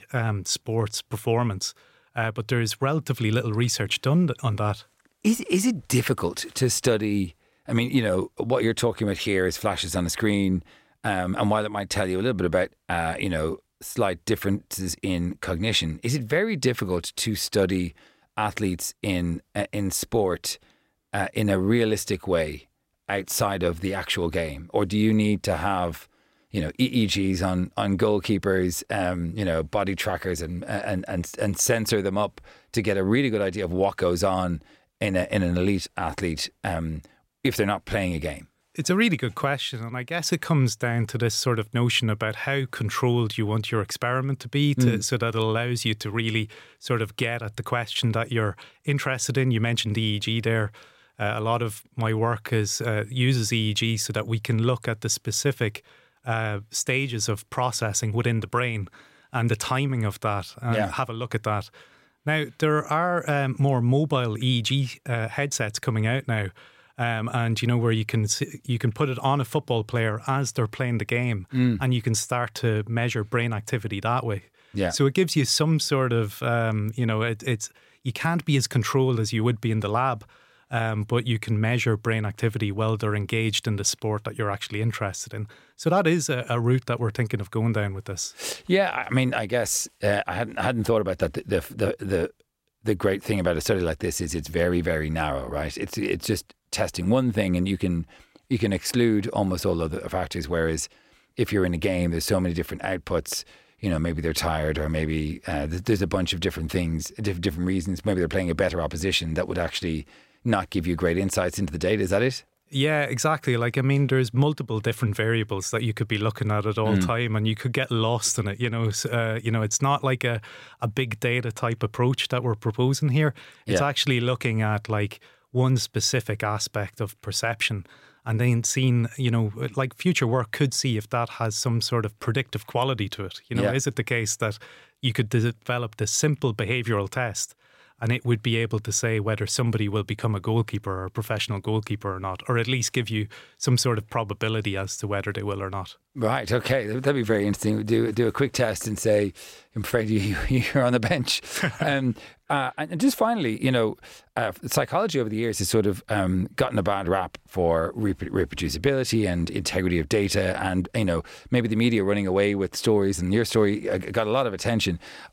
um, sports performance. Uh, but there is relatively little research done th- on that. Is, is it difficult to study? I mean, you know, what you're talking about here is flashes on the screen. Um, and while it might tell you a little bit about, uh, you know, slight differences in cognition, is it very difficult to study athletes in, uh, in sport uh, in a realistic way outside of the actual game? Or do you need to have, you know, EEGs on, on goalkeepers, um, you know, body trackers and censor and, and, and them up to get a really good idea of what goes on in, a, in an elite athlete um, if they're not playing a game? It's a really good question. And I guess it comes down to this sort of notion about how controlled you want your experiment to be to, mm. so that it allows you to really sort of get at the question that you're interested in. You mentioned EEG there. Uh, a lot of my work is uh, uses EEG so that we can look at the specific uh, stages of processing within the brain and the timing of that and yeah. have a look at that. Now, there are um, more mobile EEG uh, headsets coming out now. Um, and you know where you can you can put it on a football player as they're playing the game, mm. and you can start to measure brain activity that way. Yeah. So it gives you some sort of um, you know it, it's you can't be as controlled as you would be in the lab, um, but you can measure brain activity while they're engaged in the sport that you're actually interested in. So that is a, a route that we're thinking of going down with this. Yeah, I mean, I guess uh, I, hadn't, I hadn't thought about that. The, the, the, the, the great thing about a study like this is it's very very narrow, right? it's, it's just Testing one thing and you can you can exclude almost all other factors. Whereas if you're in a game, there's so many different outputs. You know, maybe they're tired, or maybe uh, there's a bunch of different things, different reasons. Maybe they're playing a better opposition that would actually not give you great insights into the data. Is that it? Yeah, exactly. Like I mean, there's multiple different variables that you could be looking at at all mm. time, and you could get lost in it. You know, uh, you know, it's not like a, a big data type approach that we're proposing here. It's yeah. actually looking at like. One specific aspect of perception, and then seen, you know, like future work could see if that has some sort of predictive quality to it. You know, yeah. is it the case that you could develop this simple behavioural test, and it would be able to say whether somebody will become a goalkeeper or a professional goalkeeper or not, or at least give you some sort of probability as to whether they will or not. Right. Okay, that'd be very interesting. Do do a quick test and say. I'm afraid you are on the bench, and um, uh, and just finally, you know, uh, psychology over the years has sort of um, gotten a bad rap for reproducibility and integrity of data, and you know maybe the media running away with stories. And your story uh, got a lot of attention.